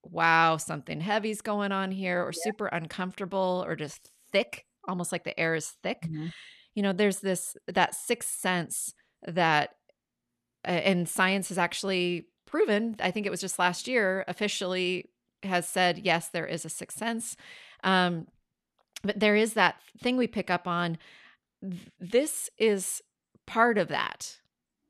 wow something heavy's going on here or yeah. super uncomfortable or just thick almost like the air is thick mm-hmm. you know there's this that sixth sense that uh, and science has actually proven i think it was just last year officially has said yes there is a sixth sense um but there is that thing we pick up on Th- this is part of that